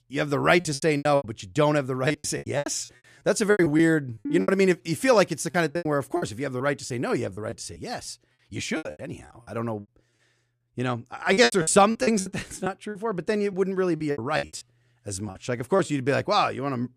you have the right to say no, but you don't have the right to say yes. That's a very weird, you know what I mean? If You feel like it's the kind of thing where, of course, if you have the right to say no, you have the right to say yes. You should, anyhow. I don't know, you know, I guess there's some things that that's not true for, but then it wouldn't really be a right as much. Like, of course, you'd be like, wow, you want to